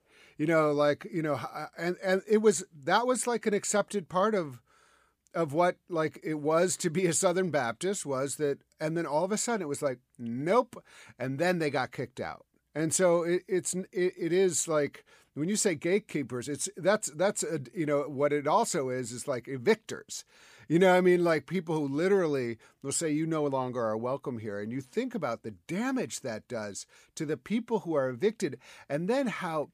you know, like you know, and and it was that was like an accepted part of of what like it was to be a Southern Baptist was that, and then all of a sudden it was like nope, and then they got kicked out, and so it, it's it, it is like when you say gatekeepers, it's that's that's a, you know what it also is is like evictors. You know, I mean, like people who literally will say you no longer are welcome here, and you think about the damage that does to the people who are evicted, and then how